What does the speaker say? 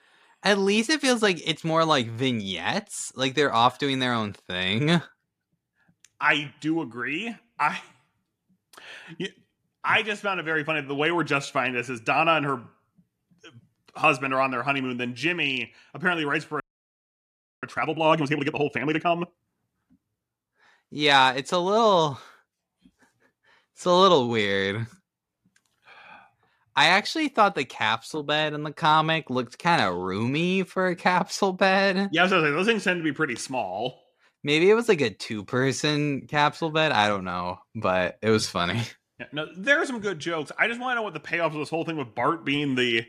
At least it feels like it's more like vignettes, like they're off doing their own thing. I do agree. I, you, I just found it very funny. The way we're justifying this is Donna and her husband are on their honeymoon. Then Jimmy apparently writes for a travel blog and was able to get the whole family to come. Yeah, it's a little... It's a little weird. I actually thought the capsule bed in the comic looked kind of roomy for a capsule bed. Yeah, so those things tend to be pretty small. Maybe it was like a two person capsule bed. I don't know, but it was funny. No, there are some good jokes. I just want to know what the payoffs of this whole thing with Bart being the